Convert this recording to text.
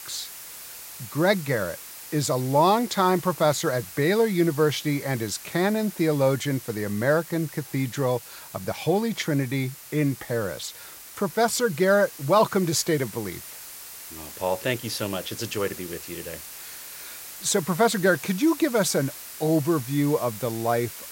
Greg Garrett, is a longtime professor at Baylor University and is canon theologian for the American Cathedral of the Holy Trinity in Paris. Professor Garrett, welcome to State of Belief. Oh, Paul, thank you so much. It's a joy to be with you today. So, Professor Garrett, could you give us an overview of the life